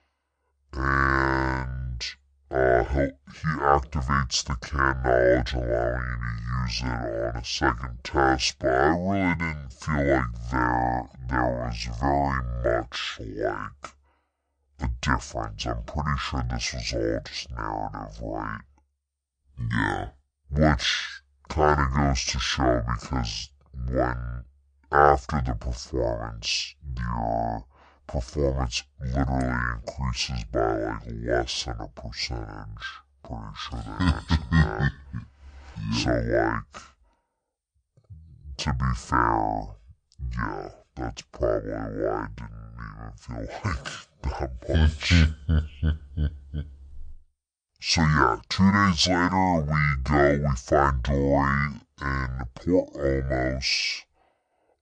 and uh, he'll, he activates the can knowledge, allowing you to use it on a second test. But I really didn't feel like there there was very much like a difference. I'm pretty sure this was all just narrative, right? Yeah. Which kind of goes to show because when after the performance, your performance literally increases by like less than a percentage. Pretty sure they mentioned that. yeah. So like, to be fair, yeah, that's probably why I didn't even feel like that much. so yeah, two days later, we go. We find Dory in Port Omos.